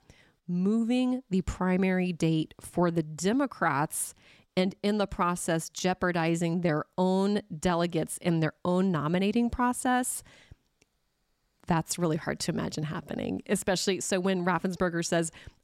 moving the primary date for the democrats and in the process jeopardizing their own delegates in their own nominating process that's really hard to imagine happening, especially so when Raffensberger says,